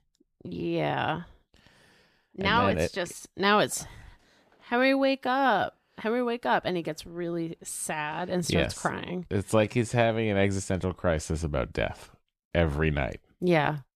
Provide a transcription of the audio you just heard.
yeah now it's it, just now it's how we wake up how we wake up and he gets really sad and starts yes. crying It's like he's having an existential crisis about death every night. Yeah.